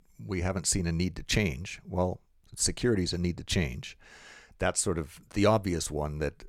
we haven't seen a need to change. Well, security is a need to change. That's sort of the obvious one that